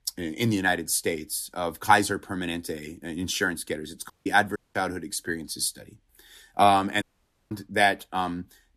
in the United States of Kaiser Permanente insurance getters. It's called the Adverse Childhood Experiences Study. Um, and found that. Um,